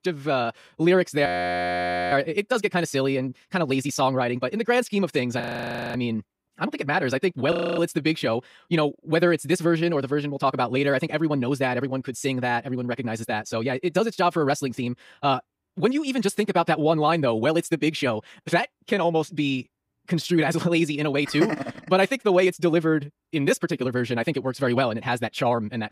uh lyrics there it does get kind of silly and kind of lazy songwriting but in the grand scheme of things i mean i don't think it matters i think well it's the big show you know whether it's this version or the version we'll talk about later i think everyone knows that everyone could sing that everyone recognizes that so yeah it does its job for a wrestling theme uh when you even just think about that one line though well it's the big show that can almost be construed as lazy in a way too. but I think the way it's delivered in this particular version, I think it works very well and it has that charm and that